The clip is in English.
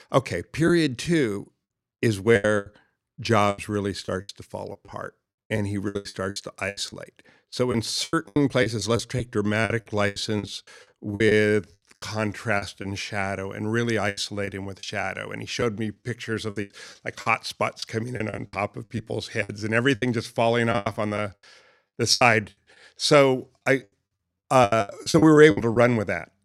okay period two is where jobs really starts to fall apart and he really starts to isolate so in certain places let's take dramatic license with contrast and shadow and really isolate him with shadow and he showed me pictures of these like hot spots coming in on top of people's heads and everything just falling off on the the side so I, uh, so we were able to run with that